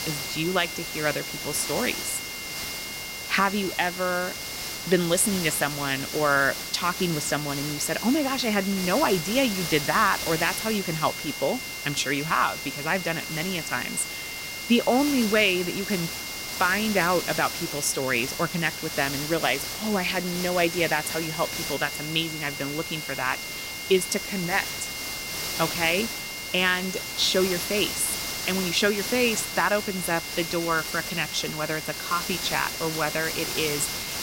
is do you like to hear other people's stories have you ever been listening to someone or talking with someone and you said oh my gosh i had no idea you did that or that's how you can help people i'm sure you have because i've done it many a times the only way that you can Find out about people's stories or connect with them and realize, oh, I had no idea that's how you help people. That's amazing. I've been looking for that. Is to connect, okay, and show your face. And when you show your face, that opens up the door for a connection, whether it's a coffee chat or whether it is,